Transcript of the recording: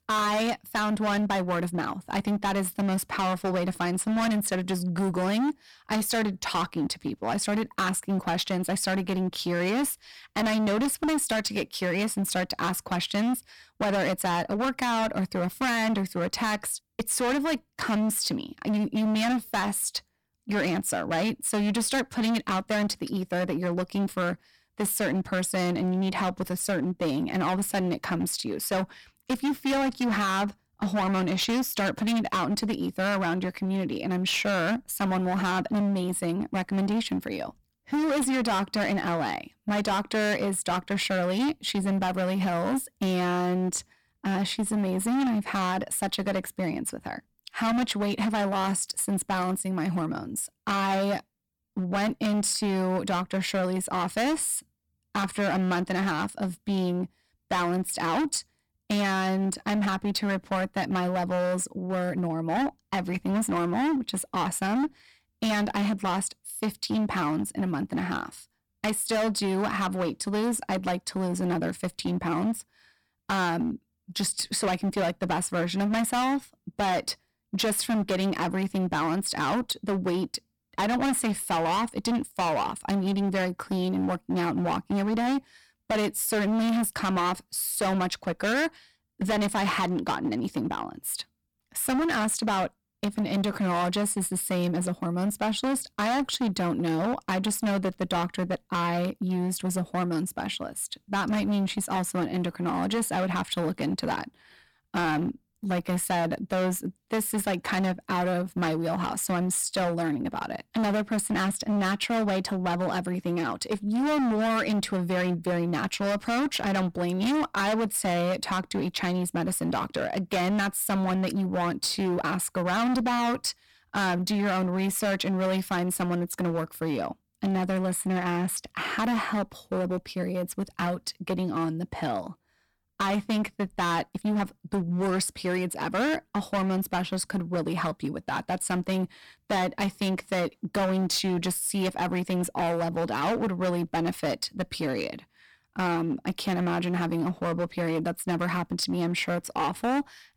I found one by word of mouth. I think that is the most powerful way to find someone. Instead of just Googling, I started talking to people. I started asking questions. I started getting curious. And I noticed when I start to get curious and start to ask questions, whether it's at a workout or through a friend or through a text, it sort of like comes to me. You you manifest. Your answer, right? So you just start putting it out there into the ether that you're looking for this certain person and you need help with a certain thing. And all of a sudden it comes to you. So if you feel like you have a hormone issue, start putting it out into the ether around your community. And I'm sure someone will have an amazing recommendation for you. Who is your doctor in LA? My doctor is Dr. Shirley. She's in Beverly Hills and uh, she's amazing. And I've had such a good experience with her. How much weight have I lost since balancing my hormones? I went into Dr. Shirley's office after a month and a half of being balanced out. And I'm happy to report that my levels were normal. Everything was normal, which is awesome. And I had lost 15 pounds in a month and a half. I still do have weight to lose. I'd like to lose another 15 pounds um, just so I can feel like the best version of myself. But just from getting everything balanced out the weight I don't want to say fell off it didn't fall off i'm eating very clean and working out and walking every day but it certainly has come off so much quicker than if i hadn't gotten anything balanced someone asked about if an endocrinologist is the same as a hormone specialist i actually don't know i just know that the doctor that i used was a hormone specialist that might mean she's also an endocrinologist i would have to look into that um like i said those this is like kind of out of my wheelhouse so i'm still learning about it another person asked a natural way to level everything out if you are more into a very very natural approach i don't blame you i would say talk to a chinese medicine doctor again that's someone that you want to ask around about um, do your own research and really find someone that's going to work for you another listener asked how to help horrible periods without getting on the pill i think that that if you have the worst periods ever a hormone specialist could really help you with that that's something that i think that going to just see if everything's all leveled out would really benefit the period um, i can't imagine having a horrible period that's never happened to me i'm sure it's awful